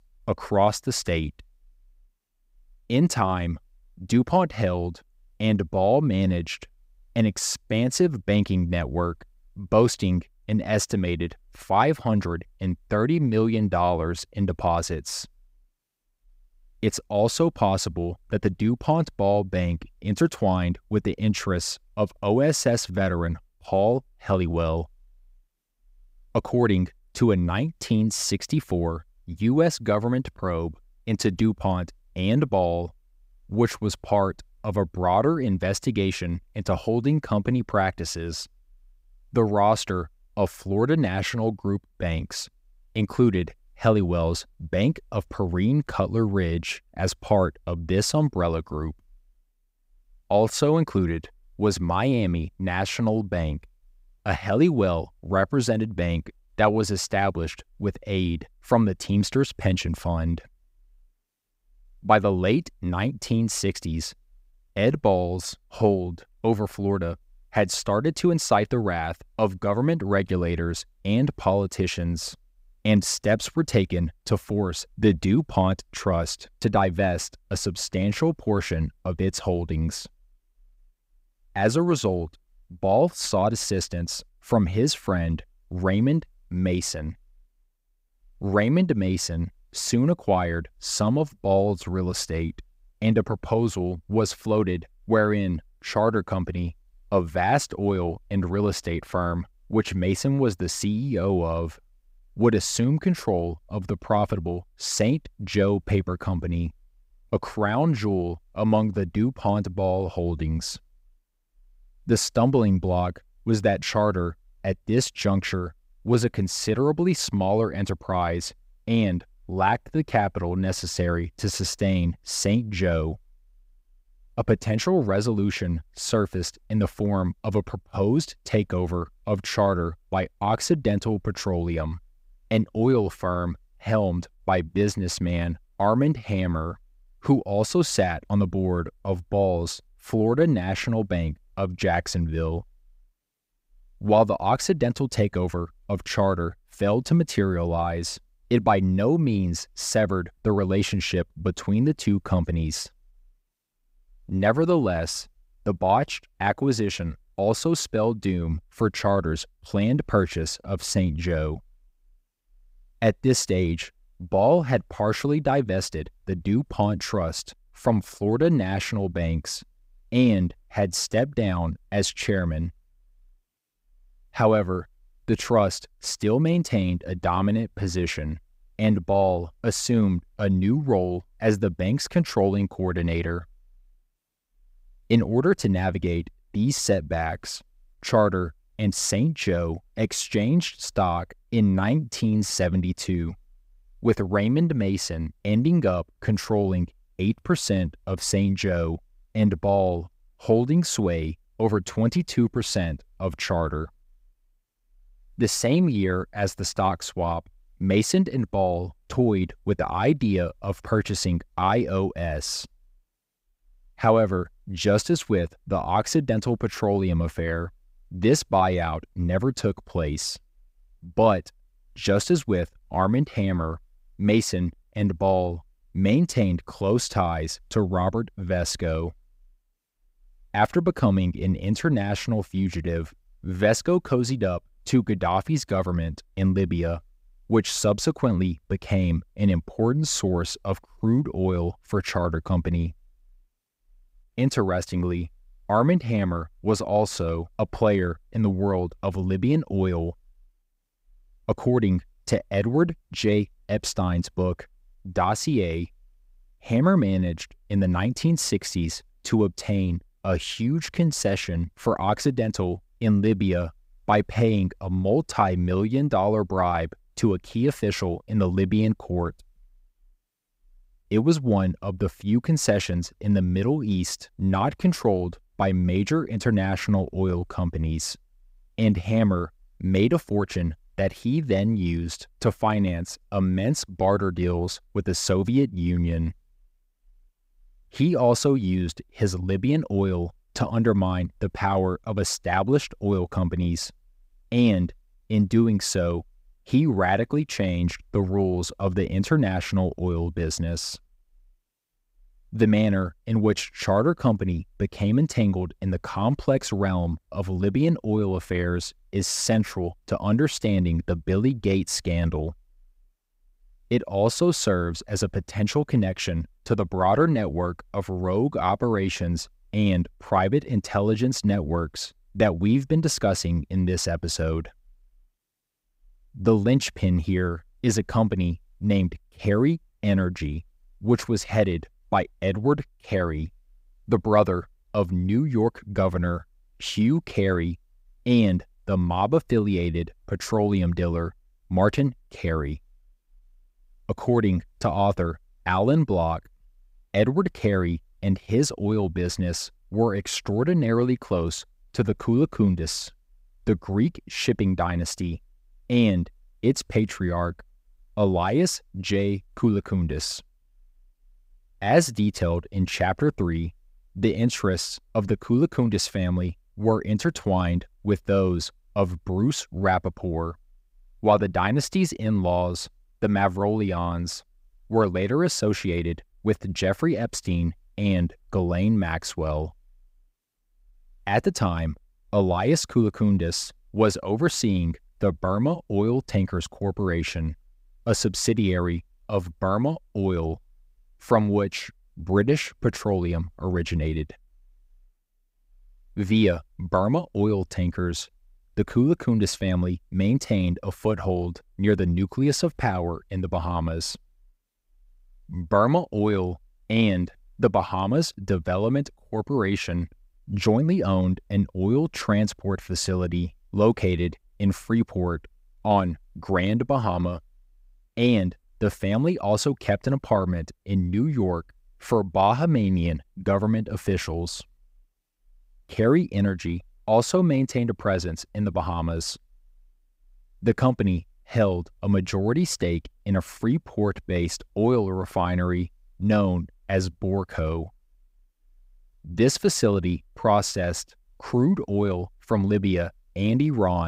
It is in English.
across the state. In time, DuPont held and Ball managed an expansive banking network boasting. An estimated $530 million in deposits. It's also possible that the DuPont Ball Bank intertwined with the interests of OSS veteran Paul Helliwell. According to a 1964 U.S. government probe into DuPont and Ball, which was part of a broader investigation into holding company practices, the roster of florida national group banks included helliwell's bank of perrine cutler ridge as part of this umbrella group also included was miami national bank a helliwell represented bank that was established with aid from the teamsters pension fund by the late 1960s ed ball's hold over florida had started to incite the wrath of Government regulators and politicians, and steps were taken to force the DuPont Trust to divest a substantial portion of its holdings. As a result, Ball sought assistance from his friend Raymond Mason. Raymond Mason soon acquired some of Ball's real estate, and a proposal was floated wherein Charter Company. A vast oil and real estate firm, which Mason was the CEO of, would assume control of the profitable Saint Joe Paper Company, a crown jewel among the DuPont Ball holdings. The stumbling block was that Charter, at this juncture, was a considerably smaller enterprise and lacked the capital necessary to sustain Saint Joe. A potential resolution surfaced in the form of a proposed takeover of Charter by Occidental Petroleum, an oil firm helmed by businessman Armand Hammer, who also sat on the board of Ball's Florida National Bank of Jacksonville. While the Occidental takeover of Charter failed to materialize, it by no means severed the relationship between the two companies. Nevertheless, the botched acquisition also spelled doom for Charter's planned purchase of St. Joe. At this stage, Ball had partially divested the DuPont Trust from Florida National Banks and had stepped down as chairman. However, the trust still maintained a dominant position, and Ball assumed a new role as the bank's controlling coordinator. In order to navigate these setbacks, Charter and St. Joe exchanged stock in 1972, with Raymond Mason ending up controlling 8% of St. Joe and Ball holding sway over 22% of Charter. The same year as the stock swap, Mason and Ball toyed with the idea of purchasing iOS. However, just as with the Occidental Petroleum Affair, this buyout never took place. But, just as with Armand Hammer, Mason and Ball maintained close ties to Robert Vesco. After becoming an international fugitive, Vesco cozied up to Gaddafi's government in Libya, which subsequently became an important source of crude oil for Charter Company. Interestingly, Armand Hammer was also a player in the world of Libyan oil. According to Edward J. Epstein's book, Dossier, Hammer managed in the 1960s to obtain a huge concession for Occidental in Libya by paying a multi million dollar bribe to a key official in the Libyan court. It was one of the few concessions in the Middle East not controlled by major international oil companies, and Hammer made a fortune that he then used to finance immense barter deals with the Soviet Union. He also used his Libyan oil to undermine the power of established oil companies, and, in doing so, he radically changed the rules of the international oil business. The manner in which charter company became entangled in the complex realm of Libyan oil affairs is central to understanding the Billy Gates scandal. It also serves as a potential connection to the broader network of rogue operations and private intelligence networks that we've been discussing in this episode. The linchpin here is a company named Carey Energy, which was headed by Edward Carey, the brother of New York Governor Hugh Carey and the mob affiliated petroleum dealer Martin Carey. According to author Alan Block, Edward Carey and his oil business were extraordinarily close to the Coolucundus, the Greek shipping dynasty and its patriarch Elias J Kulakundis. As detailed in chapter 3, the interests of the Kulakundis family were intertwined with those of Bruce Rappaport, while the dynasty's in-laws, the Mavrolians, were later associated with Jeffrey Epstein and Ghislaine Maxwell. At the time, Elias Kulakundis was overseeing the Burma Oil Tankers Corporation, a subsidiary of Burma Oil, from which British Petroleum originated. Via Burma Oil Tankers, the Kulakundis family maintained a foothold near the nucleus of power in the Bahamas. Burma Oil and the Bahamas Development Corporation jointly owned an oil transport facility located in Freeport on Grand Bahama and the family also kept an apartment in New York for Bahamian government officials. Kerry Energy also maintained a presence in the Bahamas. The company held a majority stake in a Freeport-based oil refinery known as Borco. This facility processed crude oil from Libya and